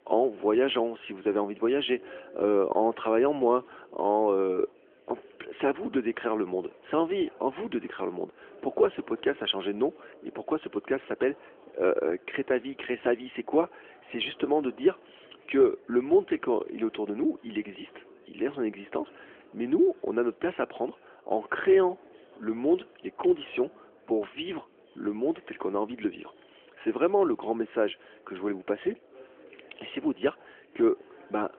en voyageant si vous avez envie de voyager, euh, en travaillant moins, en euh, c'est à vous de décrire le monde. C'est en vous de décrire le monde. Pourquoi ce podcast a changé de nom et pourquoi ce podcast s'appelle euh, ⁇ Crée ta vie, crée sa vie ⁇ c'est quoi C'est justement de dire que le monde tel qu'il est autour de nous, il existe, il est en existence, mais nous, on a notre place à prendre en créant le monde, les conditions pour vivre le monde tel qu'on a envie de le vivre. C'est vraiment le grand message que je voulais vous passer. Et c'est vous dire que il ben,